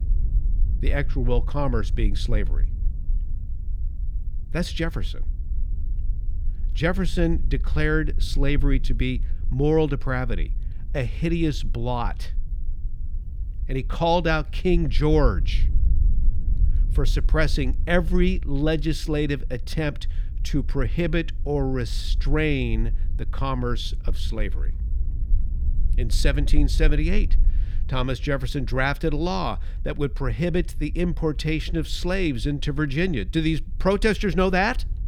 The execrable commerce being slavery. That's Jefferson. Jefferson declared slavery to be moral depravity, a hideous blot. And he called out King George for suppressing every legislative attempt to prohibit or restrain the commerce of slavery. In 1778, Thomas Jefferson drafted a law that would prohibit the importation of slaves into Virginia. Do these protesters know that?